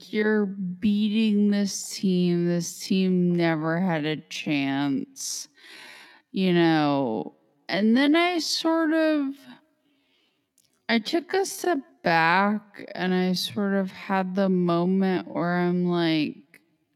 you're beating this team. This team never had a chance, you know. And then I sort of, I took a step back and I sort of had the moment where I'm like,